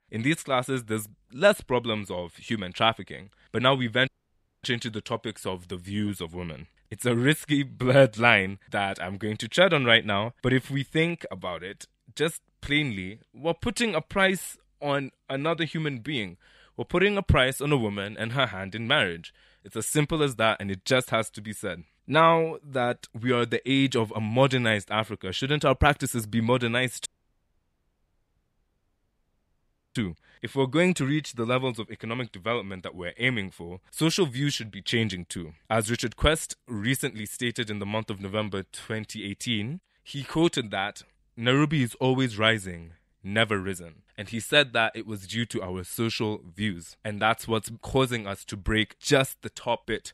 In these classes there's less problems of human trafficking. But now we venture into the topics of the views of women. It's a risky blurred line that I'm going to tread on right now, but if we think about it just plainly, we're putting a price on another human being. We're putting a price on a woman and her hand in marriage. It's as simple as that and it just has to be said. Now that we are the age of a modernized Africa, shouldn't our practices be modernized too? If we're going to reach the levels of economic development that we're aiming for, social views should be changing too. As Richard Quest recently stated in the month of November 2018, he quoted that Nairobi is always rising. Never risen, and he said that it was due to our social views, and that's what's causing us to break just the top bit